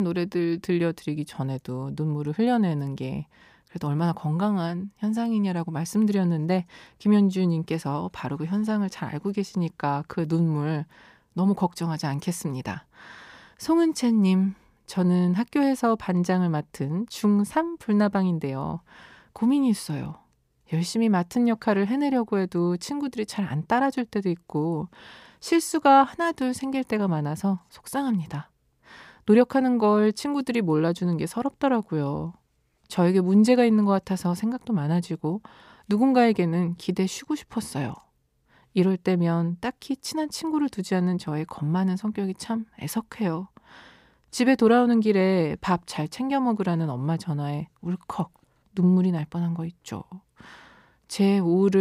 노래들 들려드리기 전에도 눈물을 흘려내는 게 그래도 얼마나 건강한 현상이냐라고 말씀드렸는데, 김현주님께서 바로 그 현상을 잘 알고 계시니까 그 눈물 너무 걱정하지 않겠습니다. 송은채님. 저는 학교에서 반장을 맡은 중3 불나방인데요. 고민이 있어요. 열심히 맡은 역할을 해내려고 해도 친구들이 잘안 따라줄 때도 있고, 실수가 하나둘 생길 때가 많아서 속상합니다. 노력하는 걸 친구들이 몰라주는 게 서럽더라고요. 저에게 문제가 있는 것 같아서 생각도 많아지고, 누군가에게는 기대 쉬고 싶었어요. 이럴 때면 딱히 친한 친구를 두지 않는 저의 겁 많은 성격이 참 애석해요. 집에 돌아오는 길에 밥잘 챙겨 먹으라는 엄마 전화에 울컥 눈물이 날 뻔한 거 있죠. 제